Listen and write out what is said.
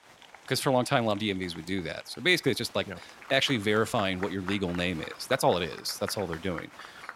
Because for a long time, a lot of DMVs would do that. So basically, it's just like yeah. actually verifying what your legal name is. That's all it is. That's all they're doing.